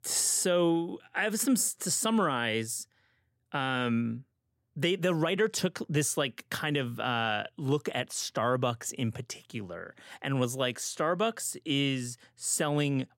so i have some to summarize um, They the writer took this like kind of uh, look at starbucks in particular and was like starbucks is selling